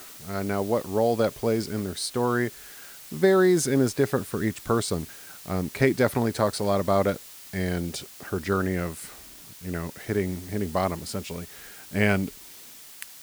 Uh, now, what role that plays in their story varies and is different for each person. Um, Kate definitely talks a lot about it and her journey of you know hitting hitting bottom essentially and